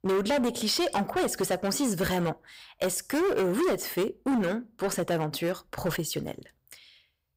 Mais au-delà des clichés, en quoi est-ce que ça consiste vraiment Est-ce que euh, vous êtes fait ou non pour cette aventure professionnelle